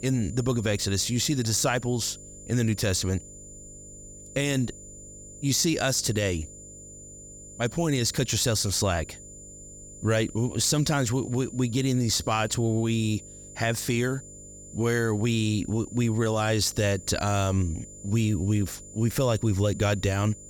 in the book of exodus you see the disciples in the new testament and you see us today my point is cut yourself some slack Right. Sometimes we, we we get in these spots where we have fear, where we we realize that um, we we've we feel like we've let God down,